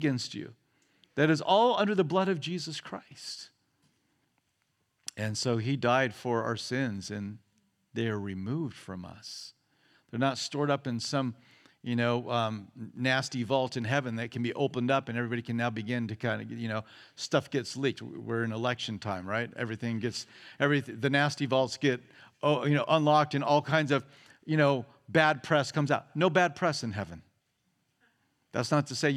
you that is all under the blood of jesus christ. and so he died for our sins, and they are removed from us. they're not stored up in some, you know, um, nasty vault in heaven that can be opened up, and everybody can now begin to kind of, you know, stuff gets leaked. we're in election time, right? everything gets, every, the nasty vaults get oh, you know, unlocked, and all kinds of, you know, bad press comes out. no bad press in heaven. that's not to say